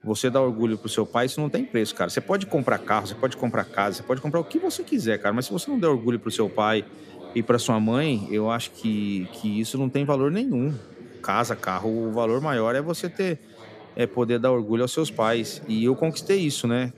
você dá orgulho pro seu pai, isso não tem preço, cara. Você pode comprar carro, você pode comprar casa, você pode comprar o que você quiser, cara. Mas se você não der orgulho pro seu pai e pra sua mãe, eu acho que, que isso não tem valor nenhum. Casa, carro, o valor maior é você ter, é poder dar orgulho aos seus pais. E eu conquistei isso, né?